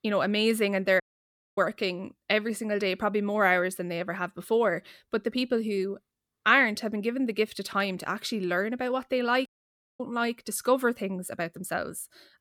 you know, amazing, and they're working every single day, probably more hours than they ever have before. But the people who aren't have been given the gift of time to actually learn about what they like, don't like, discover things about themselves